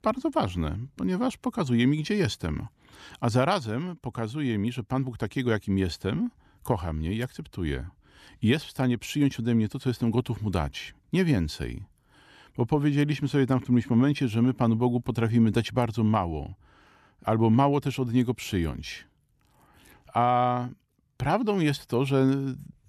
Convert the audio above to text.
bardzo ważne, ponieważ pokazuje mi, gdzie jestem. A zarazem pokazuje mi, że Pan Bóg takiego, jakim jestem, kocha mnie i akceptuje. Jest w stanie przyjąć ode mnie to, co jestem gotów mu dać. Nie więcej. Bo powiedzieliśmy sobie tam w którymś momencie, że my Panu Bogu potrafimy dać bardzo mało, albo mało też od Niego przyjąć. A prawdą jest to, że